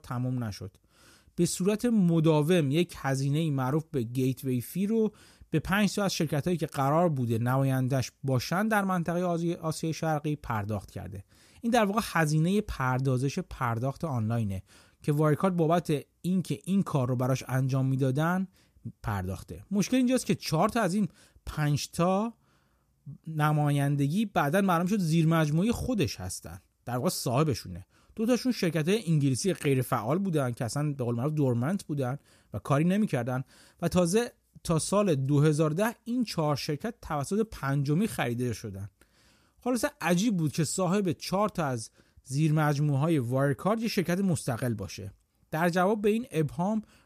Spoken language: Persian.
تمام نشد به صورت مداوم یک هزینه معروف به گیت وی فی رو به 5 تا از شرکت هایی که قرار بوده نمایندش باشن در منطقه آسیا شرقی پرداخت کرده این در واقع هزینه پردازش پرداخت آنلاینه که وایکارد بابت اینکه این کار رو براش انجام میدادن پرداخته مشکل اینجاست که 4 تا از این 5 تا نمایندگی بعدا معلوم شد زیرمجموعه خودش هستن در واقع صاحبشونه دو شرکت انگلیسی غیر فعال بودن که اصلا به قول دورمنت بودن و کاری نمیکردن و تازه تا سال 2010 این چهار شرکت توسط پنجمی خریده شدن خلاصه عجیب بود که صاحب چهار تا از زیر مجموعه های وایرکارد یه شرکت مستقل باشه در جواب به این ابهام